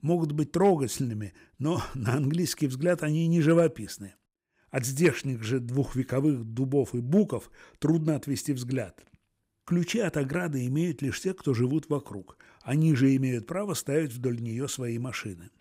могут быть трогательными, но на английский взгляд они не живописны. От здешних же двухвековых дубов и буков трудно отвести взгляд. Ключи от ограды имеют лишь те, кто живут вокруг. Они же имеют право ставить вдоль нее свои машины.